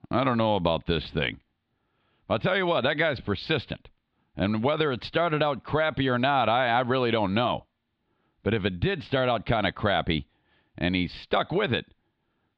I don't know about this thing. I'll tell you what, that guy's persistent. And whether it started out crappy or not, I, I really don't know. But if it did start out kind of crappy and he stuck with it,